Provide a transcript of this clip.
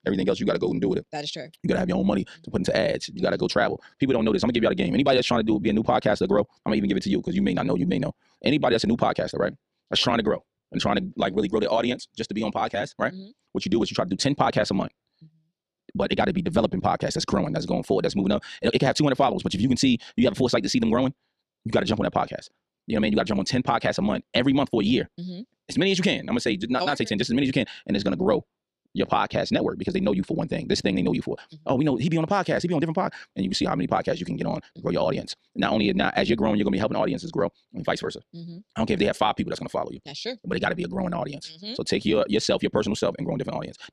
Everything else, you got to go and do with it. That is true. You got to have your own money mm-hmm. to put into ads, you got to go travel. People don't know this. I'm gonna give you out a game. Anybody that's trying to do be a new podcaster grow. I'm gonna even give it to you because you may not know. You may know. Anybody that's a new podcaster, right? That's trying to grow and trying to like really grow their audience just to be on podcasts, right? Mm-hmm. What you do is you try to do ten podcasts a month, mm-hmm. but it got to be developing podcasts that's growing, that's going forward, that's moving up. It, it can have two hundred followers, but if you can see, you have a foresight to see them growing. You gotta jump on that podcast. You know what I mean? You gotta jump on 10 podcasts a month, every month for a year. Mm-hmm. As many as you can. I'm gonna say, just not, oh, not say 10, just as many as you can. And it's gonna grow your podcast network because they know you for one thing. This thing they know you for. Mm-hmm. Oh, we know he be on a podcast, he be on a different podcasts. And you can see how many podcasts you can get on to mm-hmm. grow your audience. Not only is now, as you're growing, you're gonna be helping audiences grow and vice versa. Mm-hmm. I don't care if they have five people that's gonna follow you. Yeah, sure. But it gotta be a growing audience. Mm-hmm. So take your yourself, your personal self, and grow a different audience.